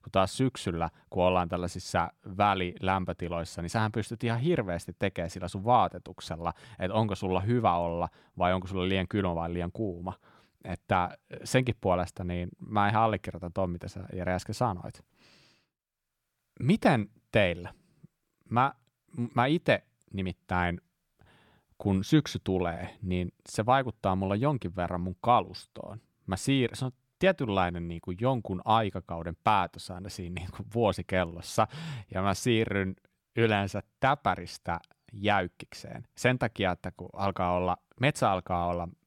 Kun syksyllä, kun ollaan tällaisissa välilämpötiloissa, niin sähän pystyt ihan hirveästi tekemään sillä sun vaatetuksella, että onko sulla hyvä olla vai onko sulla liian kylmä vai liian kuuma. Että senkin puolesta, niin mä ihan allekirjoitan tuon, mitä sä Jere Äsken sanoit. Miten teillä, Mä, mä, ite itse nimittäin, kun syksy tulee, niin se vaikuttaa mulla jonkin verran mun kalustoon. siir- se on tietynlainen niin kuin jonkun aikakauden päätös aina siinä niin kuin vuosikellossa, ja mä siirryn yleensä täpäristä jäykkikseen. Sen takia, että kun alkaa olla, metsä alkaa olla